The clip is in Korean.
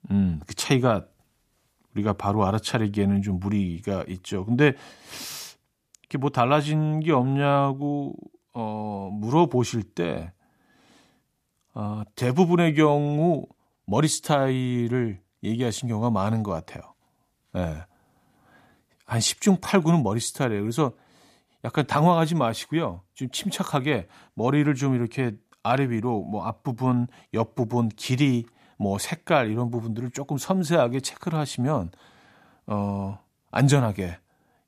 차이가 우리가 바로 알아차리기에는 좀 무리가 있죠. 근데 이게뭐 달라진 게 없냐고. 어, 물어보실 때, 어, 대부분의 경우 머리 스타일을 얘기하신 경우가 많은 것 같아요. 예. 네. 한 10중 8구는 머리 스타일이에요. 그래서 약간 당황하지 마시고요. 좀 침착하게 머리를 좀 이렇게 아래 위로 뭐 앞부분, 옆부분, 길이, 뭐 색깔 이런 부분들을 조금 섬세하게 체크를 하시면, 어, 안전하게